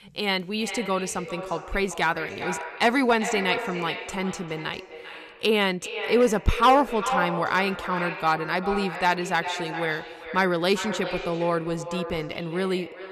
and we used to go to something called praise gathering. It was every Wednesday night from like 10 to midnight. And it was a powerful time where I encountered God. And I believe that is actually where my relationship with the Lord was deepened and really.